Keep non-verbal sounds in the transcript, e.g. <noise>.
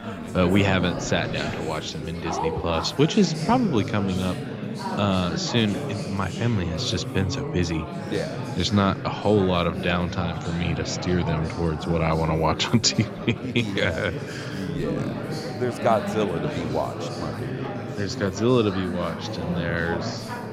But we haven't sat down to watch them in Disney Plus, which is probably coming up uh, soon. My family has just been so busy. Yeah, there's not a whole lot of downtime for me to steer them towards what I want to watch on TV. <laughs> yeah, yeah. There's Godzilla to be watched, my dude. There's Godzilla to be watched, and there's